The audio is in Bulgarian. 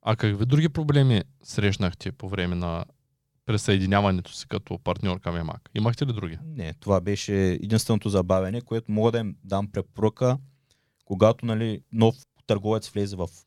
А какви други проблеми срещнахте по време на присъединяването си като партньор към Мемак? Имахте ли други? Не, това беше единственото забавяне, което мога да им дам препръка, когато нали, нов търговец влезе в